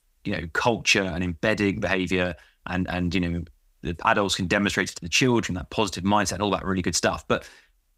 you know culture and embedding behavior, and and you know, the adults can demonstrate to the children that positive mindset and all that really good stuff, but.